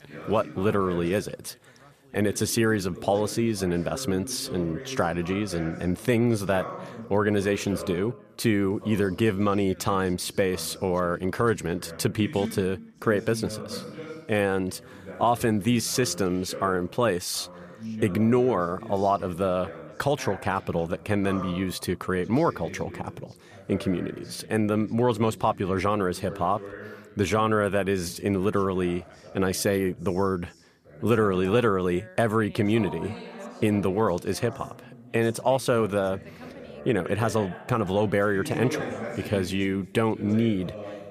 What literally is it? And it's a series of policies and investments and strategies and, and things that organizations do to either give money, time, space, or encouragement to people to create businesses. And often these systems are in place, ignore a lot of the cultural capital that can then be used to create more cultural capital in communities. And the world's most popular genre is hip hop. The genre that is in literally, and I say the word literally, literally, every community in the world is hip hop. And it's also the, you know, it has a kind of low barrier to entry because you don't need.